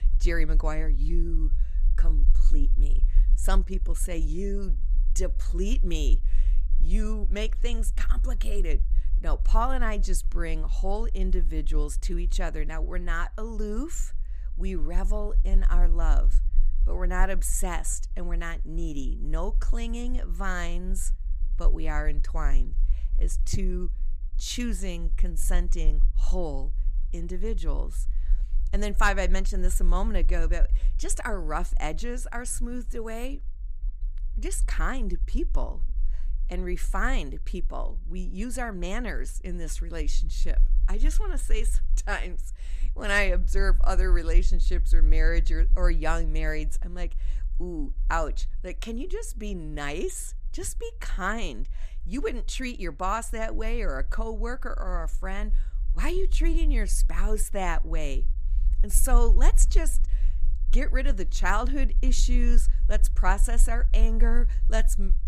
Jerry Maguire? You complete me. Some people say, You deplete me. You make things complicated. No, Paul and I just bring whole individuals to each other. Now, we're not aloof. We revel in our love, but we're not obsessed and we're not needy. No clinging vines. But we are entwined as two choosing, consenting, whole individuals. And then, five, I mentioned this a moment ago, but just our rough edges are smoothed away. Just kind people and refined people. We use our manners in this relationship. I just wanna say sometimes when I observe other relationships or marriage or, or young marrieds, I'm like, ooh, ouch. Like, can you just be nice? Just be kind. You wouldn't treat your boss that way or a coworker or a friend. Why are you treating your spouse that way? And so, let's just get rid of the childhood issues. Let's process our anger. Let's m-